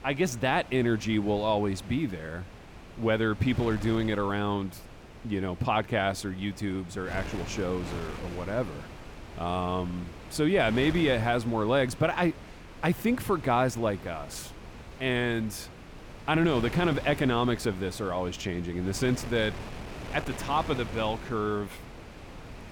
i guess that energy will always be there whether people are doing it around you know podcasts or youtubes or actual shows or or whatever um so yeah maybe it has more legs but i i think for guys like us and i don't know the kind of economics of this are always changing in the sense that at the top of the bell curve